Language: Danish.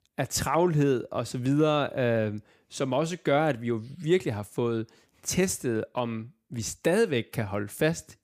af travlhed osv., og øh, som også gør, at vi jo virkelig har fået testet om vi stadigvæk kan holde fast